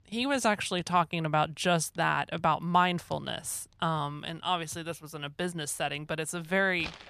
he was actually talking about just that about mindfulness um and obviously this was in a business setting but it's a very